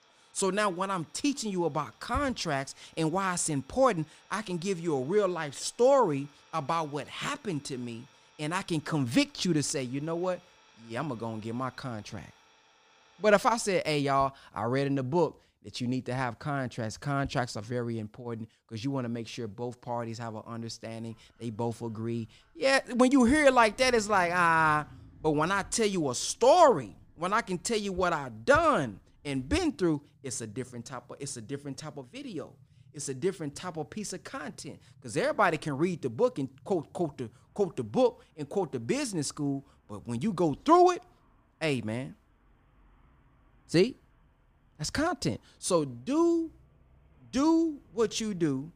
So now, when I'm teaching you about contracts and why it's important, I can give you a real life story about what happened to me and I can convict you to say, You know what? Yeah, I'm gonna go and get my contract. But if I said, Hey, y'all, I read in the book, that you need to have contracts. Contracts are very important because you want to make sure both parties have an understanding. They both agree. Yeah, when you hear it like that, it's like ah. But when I tell you a story, when I can tell you what I've done and been through, it's a different type of. It's a different type of video. It's a different type of piece of content because everybody can read the book and quote, quote the quote the book and quote the business school. But when you go through it, hey man, see. That's content so do do what you do